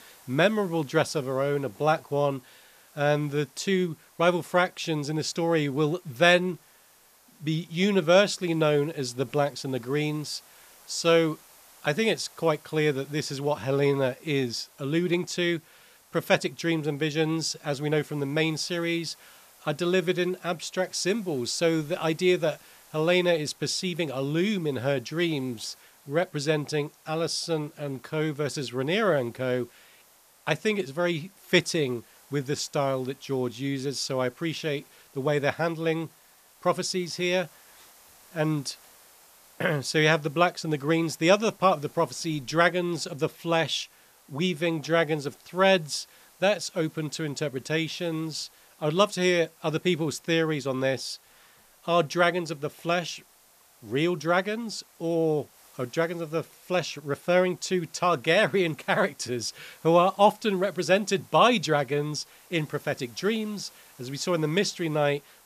memorable dress of her own, a black one, and the two rival fractions in the story will then be universally known as the blacks and the greens. So I think it's quite clear that this is what Helena is alluding to. Prophetic dreams and visions, as we know from the main series, are delivered in abstract symbols. So the idea that Helena is perceiving a loom in her dreams, representing Alison and co. versus Ranira and co. I think it's very fitting with the style that George uses. So I appreciate the way they're handling. Prophecies here. And so you have the blacks and the greens. The other part of the prophecy, dragons of the flesh weaving dragons of threads. That's open to interpretations. I'd love to hear other people's theories on this. Are dragons of the flesh real dragons or? Oh dragons of the flesh referring to Targaryen characters who are often represented by dragons in prophetic dreams, as we saw in the Mystery Night